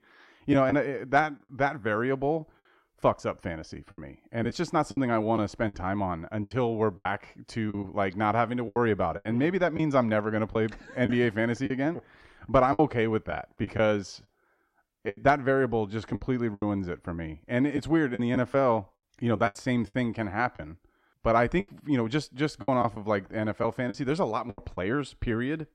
you know, and uh, that that variable Fucks up fantasy for me, and it's just not something I want to spend time on until we're back to like not having to worry about it. And maybe that means I'm never going to play NBA fantasy again, but I'm okay with that because it that variable just completely ruins it for me. And it's weird in the NFL, you know, that same thing can happen. But I think you know, just just going off of like NFL fantasy, there's a lot more players. Period